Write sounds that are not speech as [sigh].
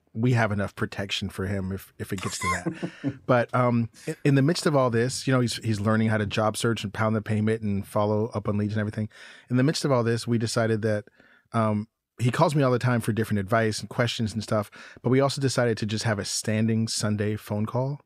we have enough protection for him if if it gets to that. [laughs] but um in, in the midst of all this, you know, he's he's learning how to job search and pound the payment and follow up on leads and everything. In the midst of all this, we decided that um he calls me all the time for different advice and questions and stuff, but we also decided to just have a standing Sunday phone call.